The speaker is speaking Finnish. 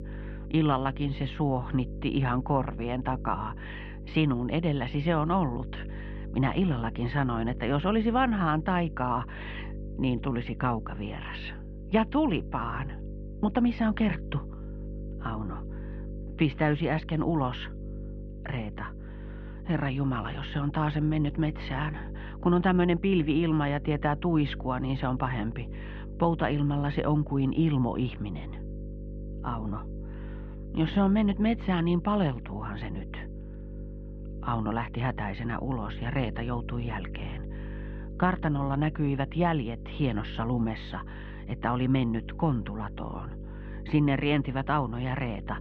Illallakin se suohnitti ihan korvien takaa. Sinun edelläsi se on ollut. Minä illallakin sanoin, että jos olisi vanhaan taikaa, niin tulisi kaukavieras. Ja tulipaan. Mutta missä on kerttu? Auno. Pistäysi äsken ulos. Reeta. Herra Jumala, jos se on taas mennyt metsään. Kun on tämmöinen pilvi ilma ja tietää tuiskua, niin se on pahempi. Poutailmalla se on kuin ilmoihminen. Auno. Jos se on mennyt metsään, niin paleltuuhan se nyt. Auno lähti hätäisenä ulos ja Reeta joutui jälkeen. Kartanolla näkyivät jäljet hienossa lumessa, että oli mennyt kontulatoon. Sinne rientivät Auno ja Reeta,